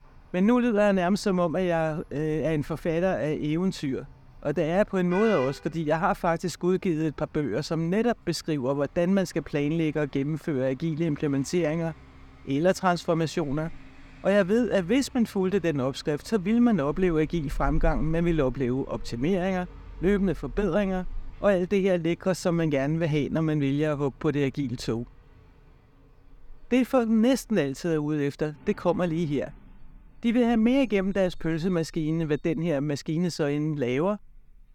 Men nu lyder jeg nærmest som om at jeg øh, er en forfatter af eventyr. Og det er jeg på en måde også, fordi jeg har faktisk udgivet et par bøger som netop beskriver hvordan man skal planlægge og gennemføre agile implementeringer eller transformationer. Og jeg ved at hvis man fulgte den opskrift, så vil man opleve agil fremgang, man vil opleve optimeringer, løbende forbedringer og alt det her lækre, som man gerne vil have, når man vælger at hoppe på det agile tog. Det folk næsten altid ud efter, det kommer lige her. De vil have mere igennem deres pølsemaskine, hvad den her maskine så inde laver.